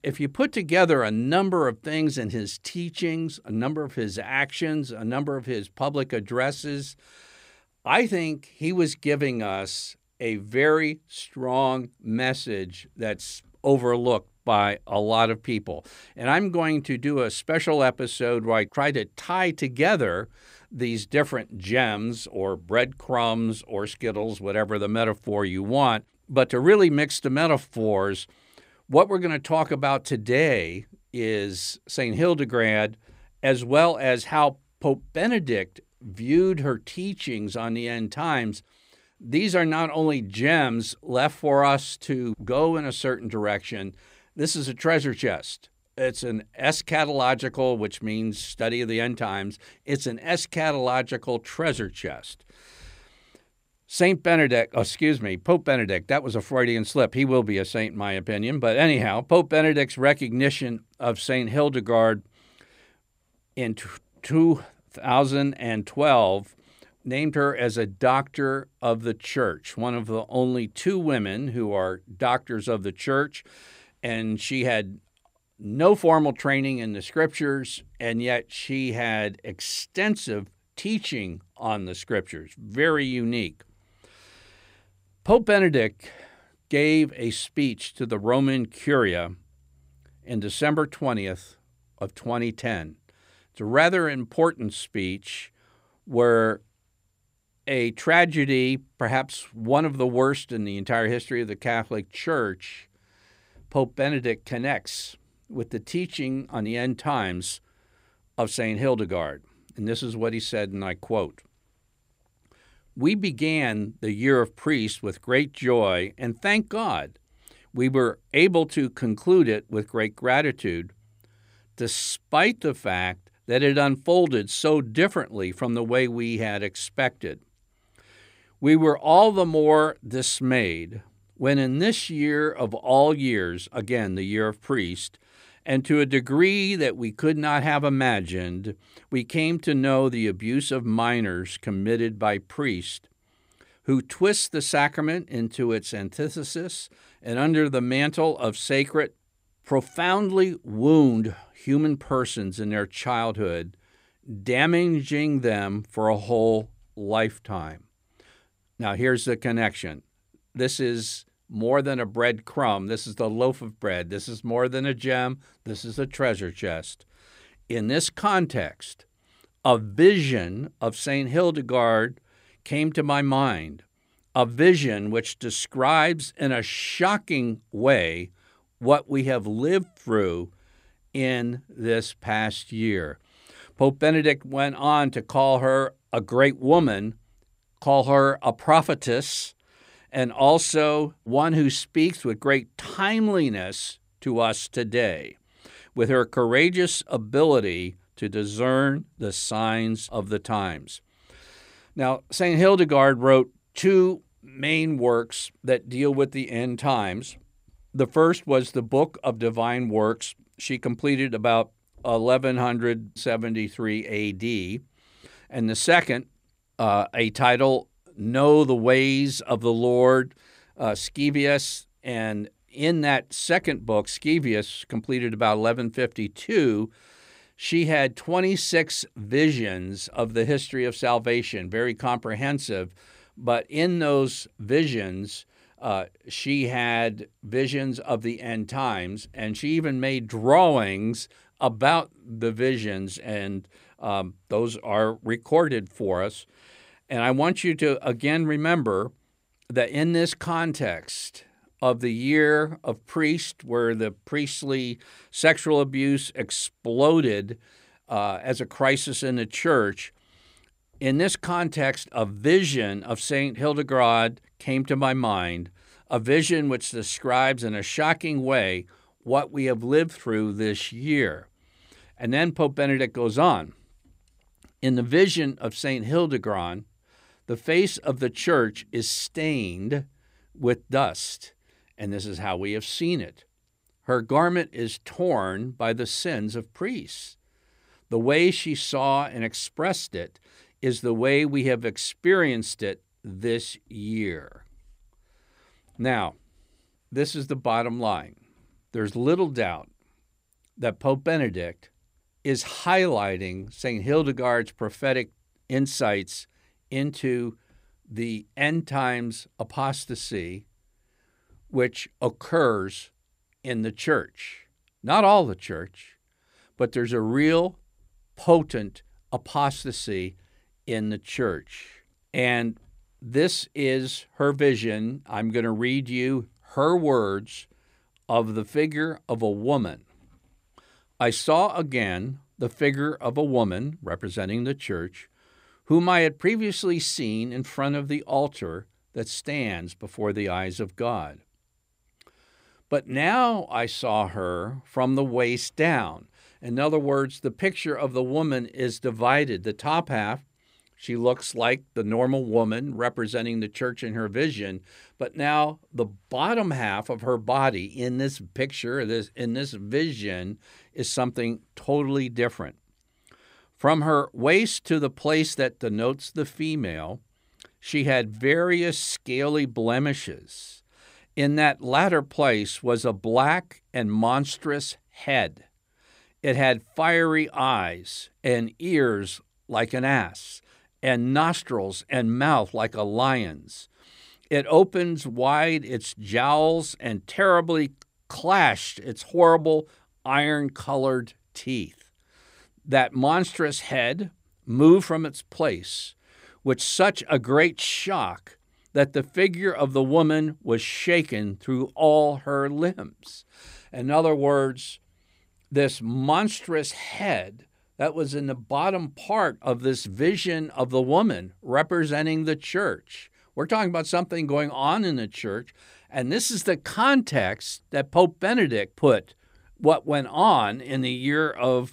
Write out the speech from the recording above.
if you put together a number of things in his teachings, a number of his actions, a number of his public addresses, I think he was giving us a very strong message that's overlooked. By a lot of people. And I'm going to do a special episode where I try to tie together these different gems or breadcrumbs or skittles, whatever the metaphor you want. But to really mix the metaphors, what we're going to talk about today is St. Hildegard, as well as how Pope Benedict viewed her teachings on the end times. These are not only gems left for us to go in a certain direction. This is a treasure chest. It's an eschatological, which means study of the end times. It's an eschatological treasure chest. Saint Benedict, oh, excuse me, Pope Benedict, that was a Freudian slip. He will be a saint in my opinion, but anyhow, Pope Benedict's recognition of Saint Hildegard in 2012 named her as a Doctor of the Church, one of the only two women who are Doctors of the Church and she had no formal training in the scriptures and yet she had extensive teaching on the scriptures very unique pope benedict gave a speech to the roman curia in december 20th of 2010 it's a rather important speech where a tragedy perhaps one of the worst in the entire history of the catholic church Pope Benedict connects with the teaching on the end times of St. Hildegard. And this is what he said, and I quote We began the year of priests with great joy, and thank God we were able to conclude it with great gratitude, despite the fact that it unfolded so differently from the way we had expected. We were all the more dismayed. When in this year of all years, again, the year of priest, and to a degree that we could not have imagined, we came to know the abuse of minors committed by priest, who twist the sacrament into its antithesis and under the mantle of sacred, profoundly wound human persons in their childhood, damaging them for a whole lifetime. Now, here's the connection. This is. More than a bread crumb. This is the loaf of bread. This is more than a gem. This is a treasure chest. In this context, a vision of St. Hildegard came to my mind, a vision which describes in a shocking way what we have lived through in this past year. Pope Benedict went on to call her a great woman, call her a prophetess. And also, one who speaks with great timeliness to us today, with her courageous ability to discern the signs of the times. Now, St. Hildegard wrote two main works that deal with the end times. The first was the Book of Divine Works, she completed about 1173 AD, and the second, uh, a title. Know the ways of the Lord, uh, Scevius. And in that second book, Scevius, completed about 1152, she had 26 visions of the history of salvation, very comprehensive. But in those visions, uh, she had visions of the end times, and she even made drawings about the visions, and um, those are recorded for us. And I want you to again remember that in this context of the year of priest, where the priestly sexual abuse exploded uh, as a crisis in the church, in this context, a vision of St. Hildegard came to my mind, a vision which describes in a shocking way what we have lived through this year. And then Pope Benedict goes on in the vision of St. Hildegard, the face of the church is stained with dust, and this is how we have seen it. Her garment is torn by the sins of priests. The way she saw and expressed it is the way we have experienced it this year. Now, this is the bottom line. There's little doubt that Pope Benedict is highlighting St. Hildegard's prophetic insights. Into the end times apostasy, which occurs in the church. Not all the church, but there's a real potent apostasy in the church. And this is her vision. I'm going to read you her words of the figure of a woman. I saw again the figure of a woman representing the church. Whom I had previously seen in front of the altar that stands before the eyes of God. But now I saw her from the waist down. In other words, the picture of the woman is divided. The top half, she looks like the normal woman representing the church in her vision, but now the bottom half of her body in this picture, in this vision, is something totally different. From her waist to the place that denotes the female she had various scaly blemishes in that latter place was a black and monstrous head it had fiery eyes and ears like an ass and nostrils and mouth like a lion's it opens wide its jowls and terribly clashed its horrible iron-colored teeth that monstrous head moved from its place with such a great shock that the figure of the woman was shaken through all her limbs. In other words, this monstrous head that was in the bottom part of this vision of the woman representing the church. We're talking about something going on in the church. And this is the context that Pope Benedict put what went on in the year of.